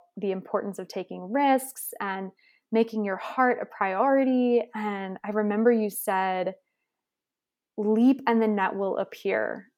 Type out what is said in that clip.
the importance of taking risks and making your heart a priority. And I remember you said, Leap and the net will appear,